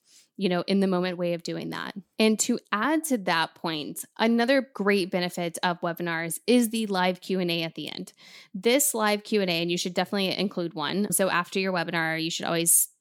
you know, in the moment way of doing that and to add to that point, another great benefit of webinars is the live q&a at the end. this live q&a and you should definitely include one. so after your webinar, you should always,